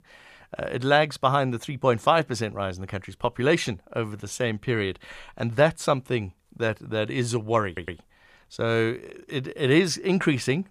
Uh, it lags behind the 3.5% rise in the country's population over the same period. And that's something that that is a worry. So it, it is increasing,